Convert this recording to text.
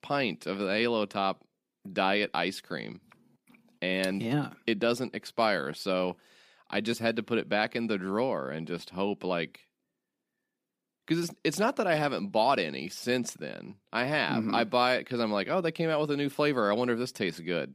pint of the Halo Top diet ice cream. And yeah. it doesn't expire. So I just had to put it back in the drawer and just hope like cuz it's it's not that I haven't bought any since then. I have. Mm-hmm. I buy it cuz I'm like, "Oh, they came out with a new flavor. I wonder if this tastes good."